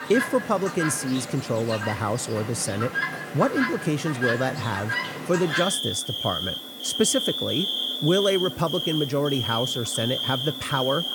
If Republicans seize control of the House or the Senate, what implications will that have for the Justice Department? Specifically, Will a Republican majority House or Senate have the power